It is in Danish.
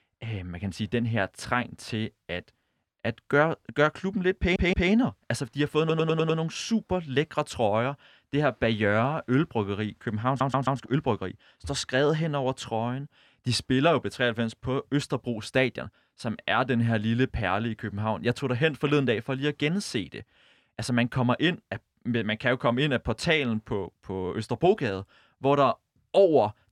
øh, man kan sige, den her træng til at, at gøre, gøre klubben lidt pænere. Altså, de har fået nogle super lækre trøjer. Det her Bajøre ølbryggeri, københavnsk ølbryggeri, står skrevet hen over trøjen. De spiller jo på, 93. på Østerbro Stadion, som er den her lille perle i København. Jeg tog derhen forleden dag for lige at gense det. Altså, man kommer ind af man kan jo komme ind af portalen på, på Østerbrogade, hvor der over